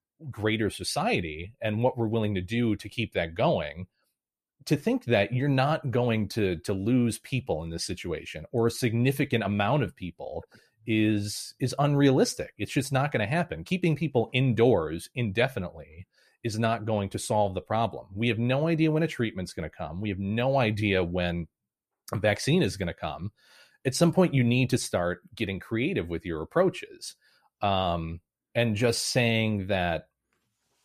greater society and what we're willing to do to keep that going to think that you're not going to to lose people in this situation or a significant amount of people is is unrealistic. It's just not going to happen. Keeping people indoors indefinitely is not going to solve the problem. We have no idea when a treatment's going to come. We have no idea when a vaccine is going to come. At some point, you need to start getting creative with your approaches um, and just saying that